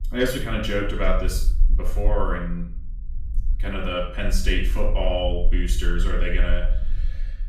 I guess we kind of joked about this before and kind of the Penn State football boosters. Are they going to